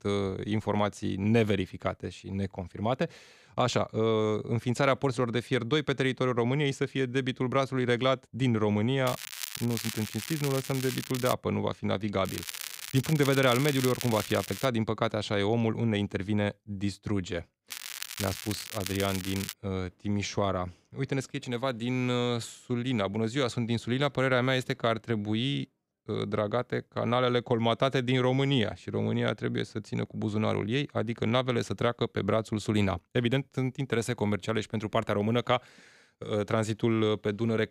uh, informații neverificate și neconfirmate. Așa, uh, înființarea porților de fier 2 pe teritoriul României să fie debitul brațului reglat din România. Nu sunt încinstiți, nu lăsăm debitul de apă, nu va fi navigabil. Din punct de vedere al mediului, oricum va fi afectat, din păcate așa e omul, unde intervine, distruge a spus Adrian din uh, Timișoara: Uite, ne scrie cineva din uh, Sulina. Bună ziua, sunt din Sulina. Părerea mea este că ar trebui, uh, dragate, canalele colmatate din România și România trebuie să țină cu buzunarul ei, adică navele să treacă pe brațul Sulina. Evident, sunt interese comerciale și pentru partea română ca uh, tranzitul pe Dunăre